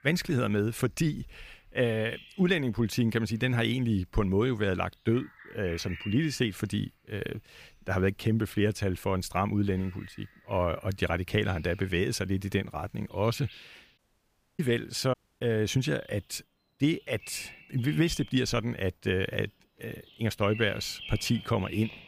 vanskeligheder med, fordi Uh, udlændingepolitikken, kan man sige, den har egentlig på en måde jo været lagt død, uh, sådan politisk set, fordi uh, der har været et kæmpe flertal for en stram udlændingepolitik, og, og de radikale, har endda bevæget sig lidt i den retning også. alligevel, så uh, synes jeg, at det, at hvis det bliver sådan, at, uh, at Inger Støjbergs parti kommer ind